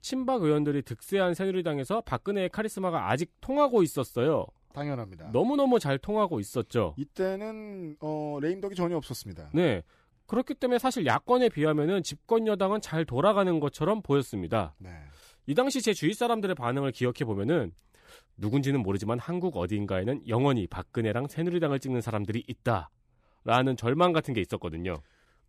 친박 의원들이 득세한 새누리당에서 박근혜의 카리스마가 아직 통하고 있었어요. 당연합니다. 너무 너무 잘 통하고 있었죠. 이때는 어, 레임덕이 전혀 없었습니다. 네. 그렇기 때문에 사실 야권에 비하면 집권 여당은 잘 돌아가는 것처럼 보였습니다. 네. 이 당시 제 주위 사람들의 반응을 기억해 보면은. 누군지는 모르지만 한국 어딘가에는 영원히 박근혜랑 새누리당을 찍는 사람들이 있다라는 절망 같은 게 있었거든요.